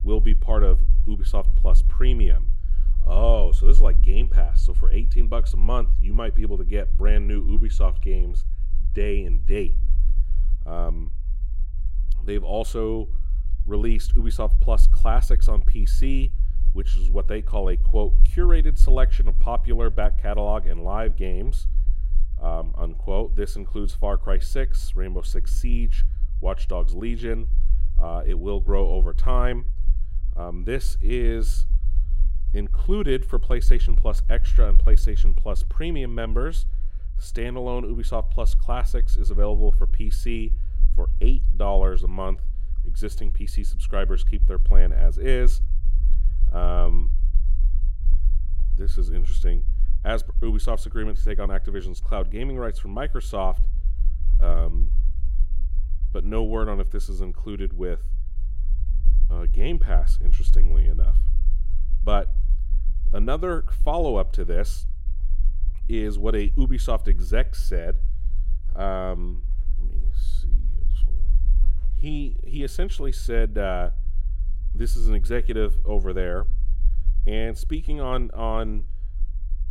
will be part of Ubisoft Plus Premium. Oh, so this is like Game Pass. So for eighteen bucks a month, you might be able to get brand new Ubisoft games day and date. Um, they've also released Ubisoft Plus Classics on PC, which is what they call a quote curated selection of popular back catalog and live games um, unquote. This includes Far Cry Six, Rainbow Six Siege, Watch Dogs Legion. Uh, it will grow over time. Um, this is. Included for PlayStation Plus Extra and PlayStation Plus Premium members. Standalone Ubisoft Plus Classics is available for PC for $8 a month. Existing PC subscribers keep their plan as is. Um, this is interesting. As per Ubisoft's agreement to take on Activision's cloud gaming rights from Microsoft, um, but no word on if this is included with a Game Pass, interestingly enough. But Another follow up to this is what a Ubisoft exec said. Um, let me see. Just hold on. He, he essentially said, uh, This is an executive over there. And speaking on, on